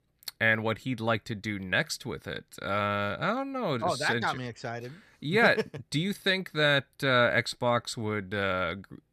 and what he'd like to do next with it. Uh, I don't know. Oh, just that got you're... me excited. yeah. Do you think that uh, Xbox would uh, g-